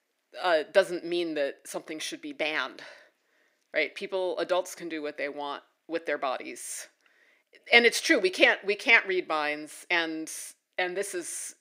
Uh, doesn't mean that something should be banned right people adults can do what they want with their bodies and it's true we can't we can't read minds and and this is